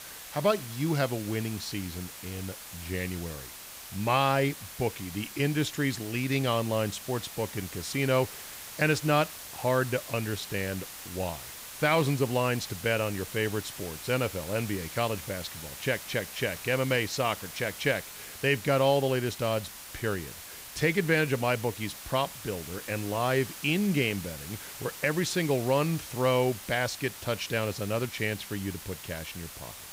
How about you have a winning season in January? My bookie, the industry's leading online sports book and casino. And it's not. Hard to understand why. Thousands of lines to bet on your favorite sports NFL, NBA, college basketball, check, check, check, MMA, soccer, check, check. They've got all the latest odds. Period. Take advantage of my Bookie's prop builder and live in game betting where every single run, throw, basket, touchdown is another chance for you to put cash in your pocket.